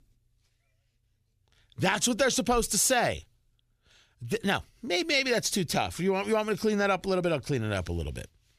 that's what they're supposed to say Th- no maybe, maybe that's too tough you want, you want me to clean that up a little bit i'll clean it up a little bit